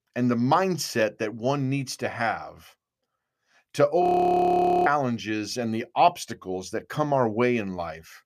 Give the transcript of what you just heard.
and the mindset that one needs to have to overcome challenges and the obstacles that come our way in life